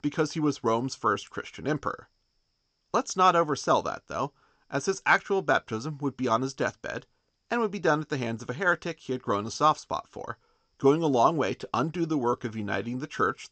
because he was Rome's first Christian emperor. Let's not oversell that, though, as his actual baptism would be on his deathbed and would be done at the hands of a heretic he had grown a soft spot for. Going a long way to undo the work of uniting the Church